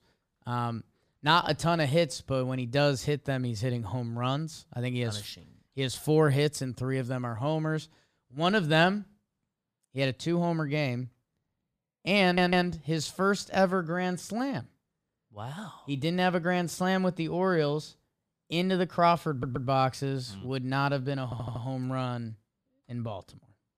Um, not a ton of hits, but when he does hit them, he's hitting home runs. I think he has Unashamed. he has four hits and three of them are homers. One of them, he had a two homer game, and his first ever grand slam. Wow! He didn't have a grand slam with the Orioles. Into the Crawford boxes mm. would not have been a home run in Baltimore.